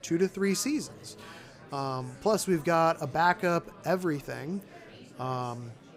two to three seasons. Um, plus, we've got a backup everything um,